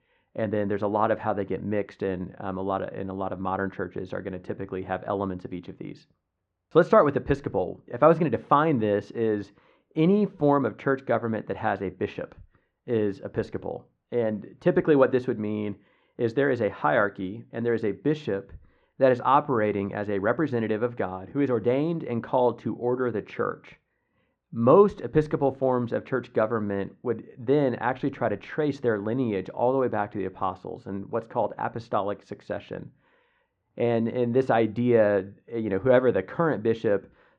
And then there's a lot of how they get mixed, and um, a lot in a lot of modern churches are going to typically have elements of each of these. So let's start with episcopal. If I was going to define this, is any form of church government that has a bishop is episcopal. And typically, what this would mean is there is a hierarchy, and there is a bishop that is operating as a representative of God, who is ordained and called to order the church. Most Episcopal forms of church government would then actually try to trace their lineage all the way back to the apostles and what's called apostolic succession. And in this idea, you know, whoever the current bishop,